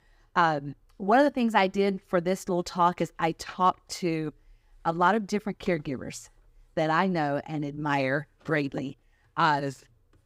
um, one of the things i did for this little talk is i talked to a lot of different caregivers that i know and admire greatly uh,